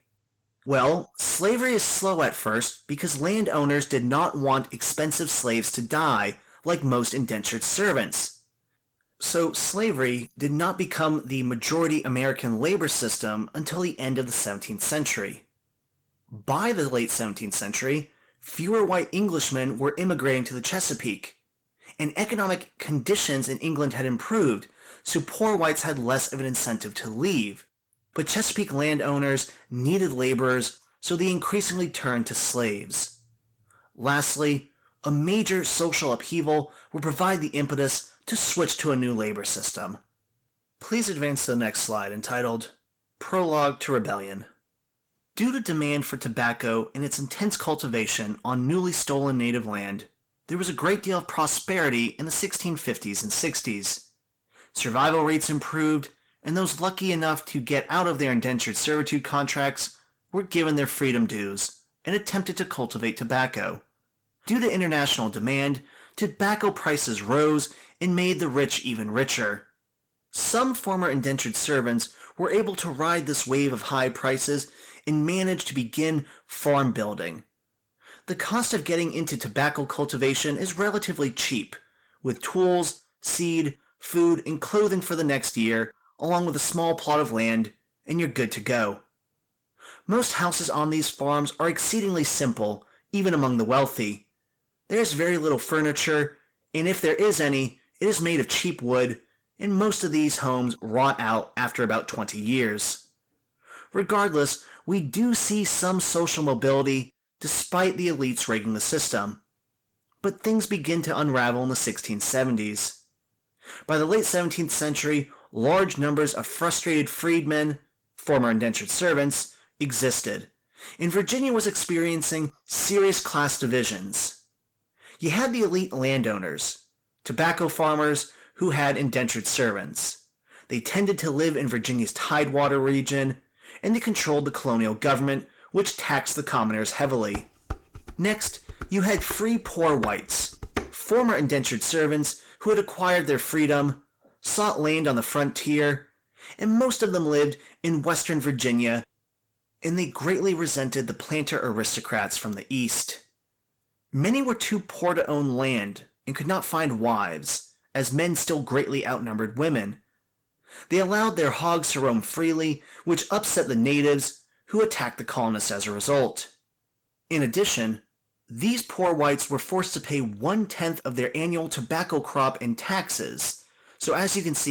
Well, slavery is slow at first because landowners did not want expensive slaves to die, like most indentured servants. So, slavery did not become the majority American labor system until the end of the 17th century. By the late 17th century, fewer white Englishmen were immigrating to the Chesapeake, and economic conditions in England had improved, so poor whites had less of an incentive to leave. But Chesapeake landowners needed laborers, so they increasingly turned to slaves. Lastly, a major social upheaval would provide the impetus to switch to a new labor system. Please advance to the next slide entitled Prologue to Rebellion. Due to demand for tobacco and its intense cultivation on newly stolen native land, there was a great deal of prosperity in the 1650s and 60s. Survival rates improved and those lucky enough to get out of their indentured servitude contracts were given their freedom dues and attempted to cultivate tobacco due to international demand tobacco prices rose and made the rich even richer some former indentured servants were able to ride this wave of high prices and manage to begin farm building the cost of getting into tobacco cultivation is relatively cheap with tools seed food and clothing for the next year Along with a small plot of land, and you're good to go. Most houses on these farms are exceedingly simple, even among the wealthy. There's very little furniture, and if there is any, it is made of cheap wood, and most of these homes rot out after about 20 years. Regardless, we do see some social mobility despite the elites rigging the system. But things begin to unravel in the 1670s. By the late 17th century, Large numbers of frustrated freedmen, former indentured servants, existed, and Virginia was experiencing serious class divisions. You had the elite landowners, tobacco farmers who had indentured servants. They tended to live in Virginia's tidewater region, and they controlled the colonial government, which taxed the commoners heavily. Next, you had free poor whites, former indentured servants who had acquired their freedom. Sought land on the frontier, and most of them lived in western Virginia, and they greatly resented the planter aristocrats from the east. Many were too poor to own land and could not find wives, as men still greatly outnumbered women. They allowed their hogs to roam freely, which upset the natives, who attacked the colonists as a result. In addition, these poor whites were forced to pay one tenth of their annual tobacco crop in taxes. So, as you can